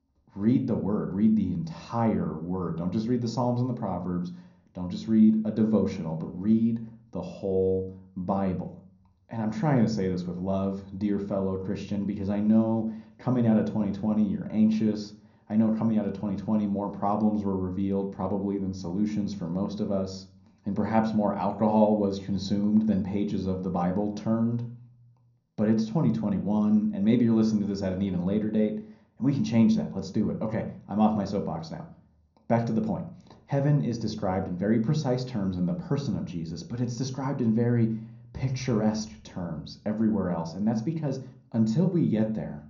read the word, read the entire word. Don't just read the Psalms and the Proverbs, don't just read a devotional, but read the whole Bible. And I'm trying to say this with love, dear fellow Christian, because I know coming out of 2020, you're anxious. I know coming out of 2020, more problems were revealed, probably than solutions for most of us. And perhaps more alcohol was consumed than pages of the Bible turned. But it's 2021, and maybe you're listening to this at an even later date, and we can change that. Let's do it. Okay, I'm off my soapbox now. Back to the point. Heaven is described in very precise terms in the person of Jesus, but it's described in very picturesque terms everywhere else and that's because until we get there